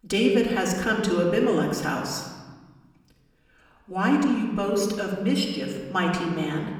David has come to Abimelech's house. Why do you boast of mischief, mighty man?